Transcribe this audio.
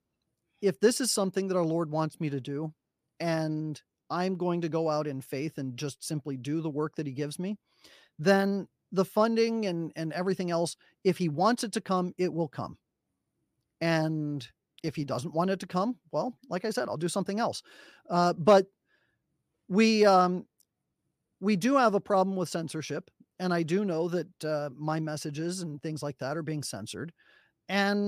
if this is something that our Lord wants me to do, and I'm going to go out in faith and just simply do the work that He gives me, then the funding and, and everything else, if He wants it to come, it will come and if he doesn't want it to come well like i said i'll do something else uh, but we um we do have a problem with censorship and i do know that uh my messages and things like that are being censored